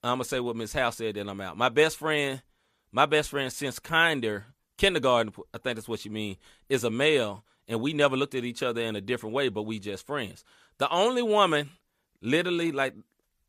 I'ma say what Miss Howe said, then I'm out. My best friend, my best friend since kinder, kindergarten I think that's what you mean, is a male and we never looked at each other in a different way but we just friends the only woman literally like